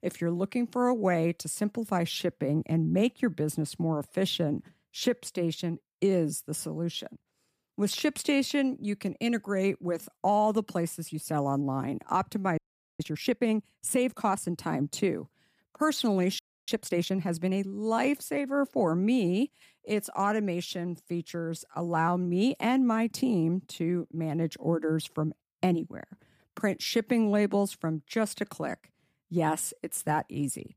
If you're looking for a way to simplify shipping and make your business more efficient, ShipStation is the solution. With ShipStation, you can integrate with all the places you sell online, optimize your shipping, save costs and time too. Personally, ShipStation has been a lifesaver for me. Its automation features allow me and my team to manage orders from anywhere, print shipping labels from just a click. Yes, it's that easy.